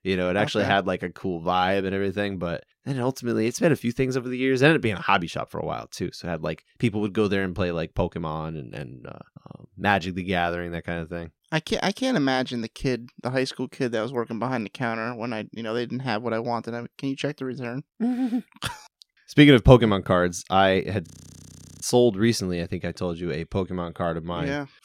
You know, it actually okay. had like a cool vibe and everything, but then ultimately it's been a few things over the years. It ended up being a hobby shop for a while too. So it had like people would go there and play like Pokemon and, and uh, magically Gathering, that kind of thing. I can't. I can't imagine the kid, the high school kid that was working behind the counter when I, you know, they didn't have what I wanted. Can you check the return? Speaking of Pokemon cards, I had sold recently. I think I told you a Pokemon card of mine yeah.